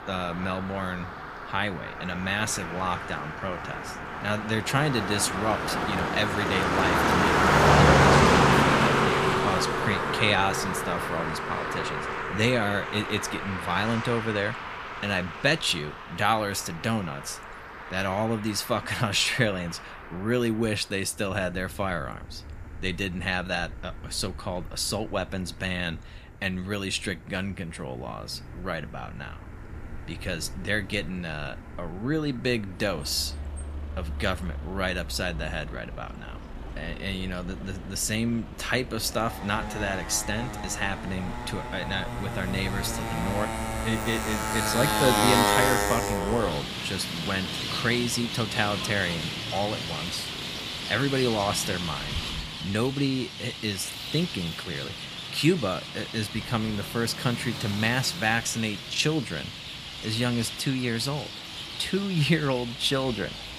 the Melbourne Highway in a massive lockdown protest. Now they're trying to disrupt you know everyday life to make it really miserable for all you know cause create chaos and stuff for all these politicians. they are it, it's getting violent over there, and I bet you, dollars to donuts that all of these fucking Australians really wish they still had their firearms. They didn't have that uh, so-called assault weapons ban and really strict gun control laws right about now, because they're getting uh, a really big dose. Of government right upside the head, right about now. And, and you know, the, the, the same type of stuff, not to that extent, is happening to uh, with our neighbors to the north. It, it, it, it's like the, the entire fucking world just went crazy totalitarian all at once. Everybody lost their mind. Nobody is thinking clearly. Cuba is becoming the first country to mass vaccinate children as young as two years old. Two year old children.